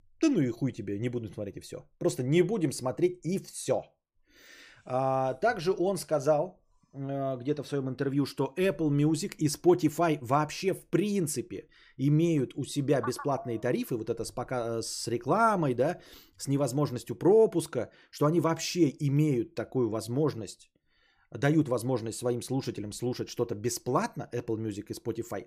да ну и хуй тебе, не будем смотреть, и все. Просто не будем смотреть, и все. А, также он сказал. Где-то в своем интервью, что Apple Music и Spotify вообще в принципе имеют у себя бесплатные тарифы: вот это с, пока... с рекламой, да, с невозможностью пропуска, что они вообще имеют такую возможность, дают возможность своим слушателям слушать что-то бесплатно, Apple Music и Spotify